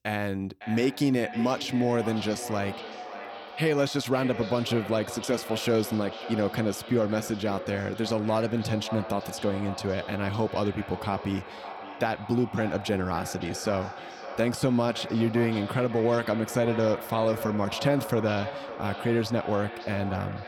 and making it much more than just like, hey let's just round up a bunch of like successful shows and like you know kind of spew our message out there there's a lot of intention and thought that's going into it and i hope other people copy that blueprint of generosity so thanks so much you're doing incredible work i'm excited to follow for march 10th for the uh, creators network and um,